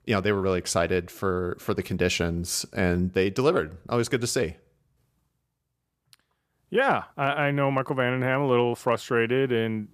know, they were really excited for, for the conditions and they delivered. Always good to see. Yeah. I, I know Michael Vandenham, a little frustrated in,